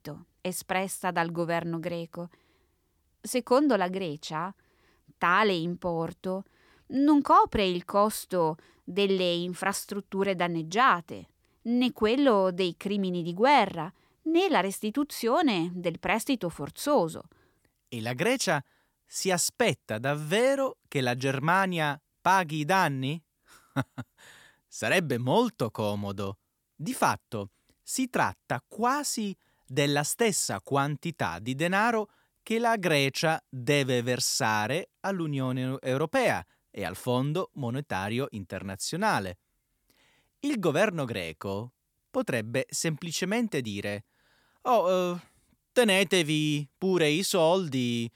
espressa dal governo greco. Secondo la Grecia, tale importo non copre il costo delle infrastrutture danneggiate, né quello dei crimini di guerra, né la restituzione del prestito forzoso. E la Grecia si aspetta davvero che la Germania paghi i danni? Sarebbe molto comodo. Di fatto si tratta quasi della stessa quantità di denaro che la Grecia deve versare all'Unione Europea e al Fondo Monetario Internazionale. Il governo greco potrebbe semplicemente dire oh, eh, Tenetevi pure i soldi